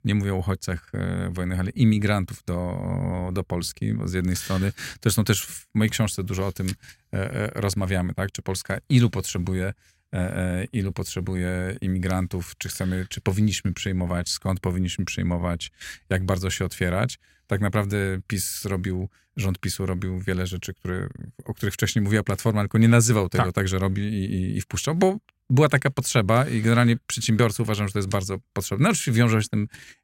nie mówię o uchodźcach wojennych, ale imigrantów do, do Polski bo z jednej strony. Zresztą też w mojej książce dużo o tym rozmawiamy, tak? czy Polska ilu potrzebuje, ilu potrzebuje imigrantów, czy, chcemy, czy powinniśmy przyjmować, skąd powinniśmy przyjmować, jak bardzo się otwierać. Tak naprawdę PiS robił, rząd PiSu robił wiele rzeczy, które, o których wcześniej mówiła Platforma, tylko nie nazywał tego także tak, robi i, i, i wpuszczał, bo była taka potrzeba, i generalnie przedsiębiorcy uważam, że to jest bardzo potrzebne. No oczywiście wiąże się, z tym,